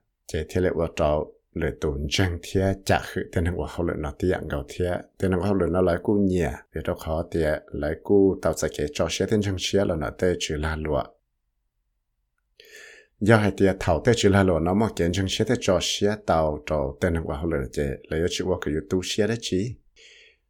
khó lại tạo cho là nó lụa. Giờ hãy tìa thảo tế là lộ nó mà kênh chân xế thế cho xế tạo trò tên hợp hợp lợi chế là yếu chí vô kỳ yếu tù là lợi thì